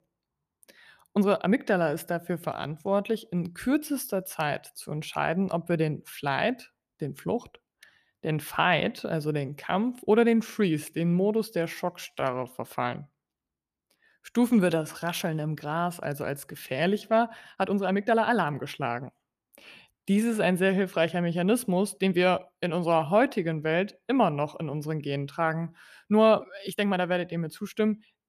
Unsere Amygdala ist dafür verantwortlich, in kürzester Zeit zu entscheiden, ob wir den Flight, den Flucht, den Fight, also den Kampf, oder den Freeze, den Modus der Schockstarre verfallen. Stufen wir das Rascheln im Gras, also als gefährlich war, hat unsere Amygdala Alarm geschlagen. Dies ist ein sehr hilfreicher Mechanismus, den wir in unserer heutigen Welt immer noch in unseren Genen tragen. Nur, ich denke mal, da werdet ihr mir zustimmen,